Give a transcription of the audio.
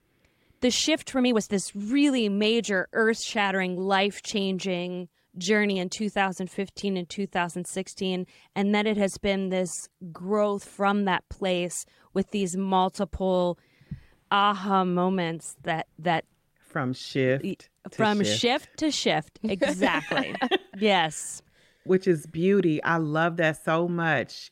the shift for me was this really major earth-shattering life-changing journey in 2015 and 2016 and then it has been this growth from that place with these multiple aha moments that that from shift to from shift. shift to shift exactly yes which is beauty i love that so much